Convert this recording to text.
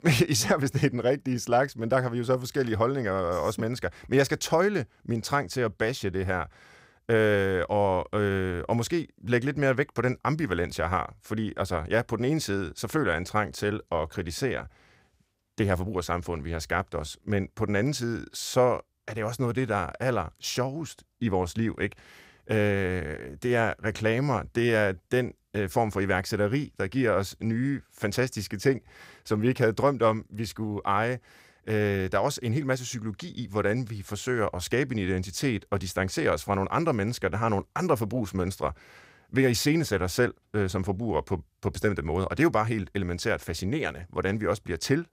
især hvis det er den rigtige slags, men der har vi jo så forskellige holdninger, også mennesker. Men jeg skal tøjle min trang til at bashe det her, øh, og, øh, og måske lægge lidt mere vægt på den ambivalens, jeg har. Fordi altså, ja, på den ene side, så føler jeg en trang til at kritisere det her forbrugersamfund, vi har skabt os. Men på den anden side, så er det også noget af det, der er aller sjovest i vores liv. ikke? Øh, det er reklamer. Det er den øh, form for iværksætteri, der giver os nye, fantastiske ting, som vi ikke havde drømt om, vi skulle eje. Øh, der er også en hel masse psykologi i, hvordan vi forsøger at skabe en identitet og distancere os fra nogle andre mennesker, der har nogle andre forbrugsmønstre. Ved at i os selv øh, som forbrugere på... På bestemte måder. Og det er jo bare helt elementært fascinerende, hvordan vi også bliver til